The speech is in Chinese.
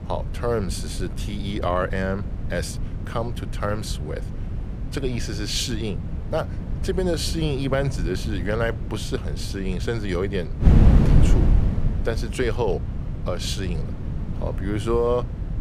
好 terms 是 t e r m s，come to terms with 这个意思是适应。那这边的适应一般指的是原来不是很适应，甚至有一点抵触，但是最后呃适应了。好，比如说